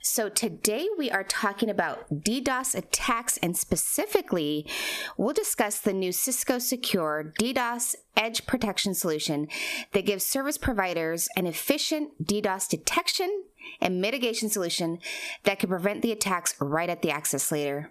so today we are talking about DDoS attacks, and specifically, we'll discuss the new Cisco Secure DDoS Edge Protection Solution that gives service providers an efficient DDoS detection and mitigation solution that can prevent the attacks right at the access layer.